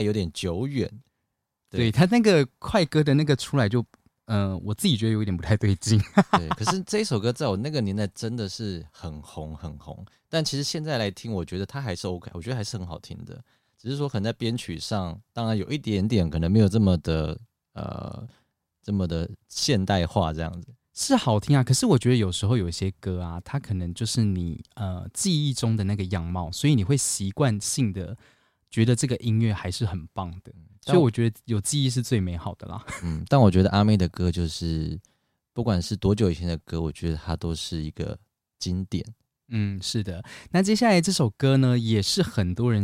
有点久远，对,對他那个快歌的那个出来就。嗯、呃，我自己觉得有一点不太对劲。对，可是这首歌在我那个年代真的是很红，很红。但其实现在来听，我觉得它还是 OK，我觉得还是很好听的。只是说可能在编曲上，当然有一点点可能没有这么的呃，这么的现代化这样子，是好听啊。可是我觉得有时候有些歌啊，它可能就是你呃记忆中的那个样貌，所以你会习惯性的。觉得这个音乐还是很棒的，所以我觉得有记忆是最美好的啦。嗯，但我觉得阿妹的歌就是，不管是多久以前的歌，我觉得它都是一个经典。嗯，是的。那接下来这首歌呢，也是很多